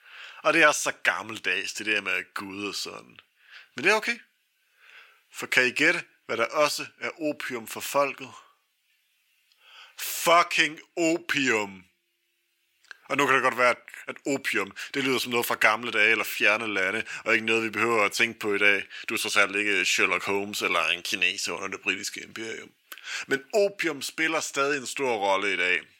Og det er også så gammeldags, det der med Gud og sådan. Men det er okay. For kan I gætte, hvad der også er opium for folket? Fucking opium! Og nu kan det godt være, at opium, det lyder som noget fra gamle dage eller fjerne lande, og ikke noget, vi behøver at tænke på i dag. Du er så særligt ikke Sherlock Holmes eller en kineser under det britiske imperium men opium spiller stadig en stor rolle i dag.